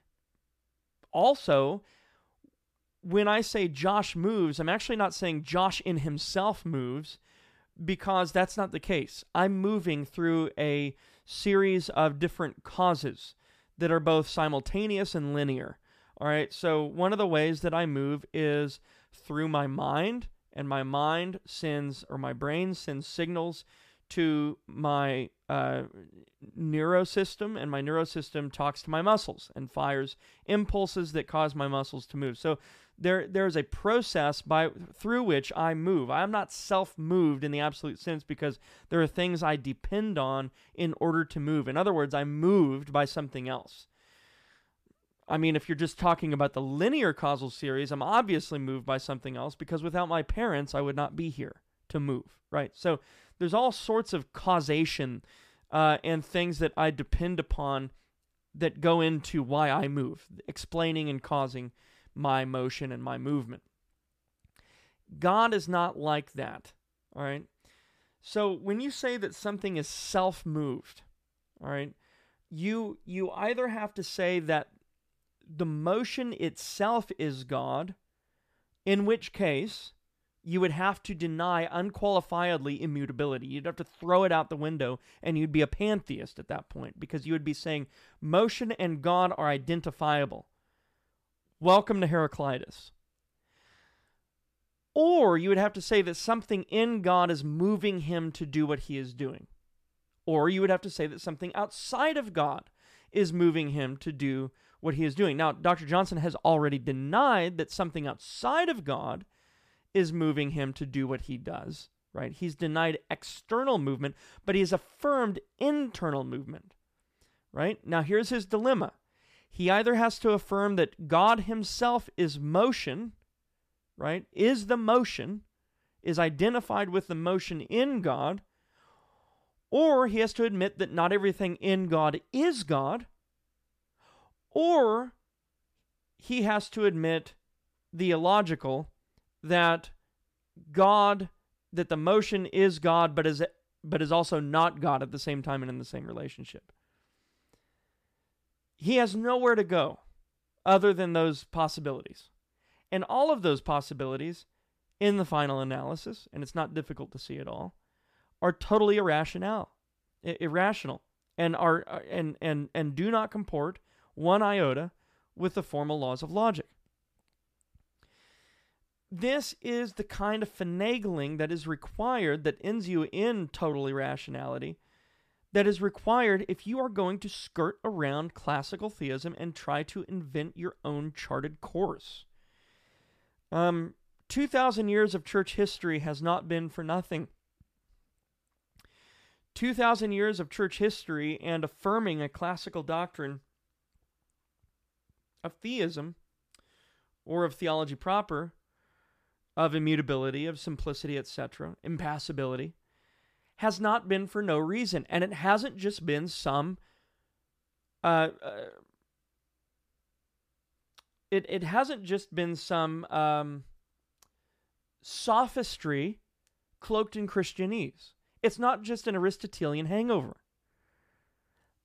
also, when I say Josh moves, I'm actually not saying Josh in himself moves because that's not the case. I'm moving through a series of different causes that are both simultaneous and linear. All right, so one of the ways that I move is through my mind, and my mind sends, or my brain sends signals to my uh, neurosystem, and my neurosystem talks to my muscles and fires impulses that cause my muscles to move. So there, there is a process by, through which I move. I'm not self moved in the absolute sense because there are things I depend on in order to move. In other words, I'm moved by something else. I mean, if you're just talking about the linear causal series, I'm obviously moved by something else because without my parents, I would not be here to move, right? So there's all sorts of causation uh, and things that I depend upon that go into why I move, explaining and causing my motion and my movement. God is not like that. All right. So when you say that something is self moved, all right, you you either have to say that the motion itself is god in which case you would have to deny unqualifiedly immutability you'd have to throw it out the window and you'd be a pantheist at that point because you would be saying motion and god are identifiable welcome to heraclitus or you would have to say that something in god is moving him to do what he is doing or you would have to say that something outside of god is moving him to do what he is doing now dr johnson has already denied that something outside of god is moving him to do what he does right he's denied external movement but he has affirmed internal movement right now here's his dilemma he either has to affirm that god himself is motion right is the motion is identified with the motion in god or he has to admit that not everything in god is god or he has to admit the illogical that God, that the motion is God but is, but is also not God at the same time and in the same relationship. He has nowhere to go other than those possibilities. And all of those possibilities in the final analysis, and it's not difficult to see at all, are totally irrational, irrational and, are, and, and, and do not comport one iota with the formal laws of logic this is the kind of finagling that is required that ends you in total irrationality that is required if you are going to skirt around classical theism and try to invent your own charted course. um two thousand years of church history has not been for nothing two thousand years of church history and affirming a classical doctrine. Of theism, or of theology proper, of immutability, of simplicity, etc., impassibility, has not been for no reason, and it hasn't just been some. Uh, uh, it it hasn't just been some um, sophistry cloaked in Christianese. It's not just an Aristotelian hangover.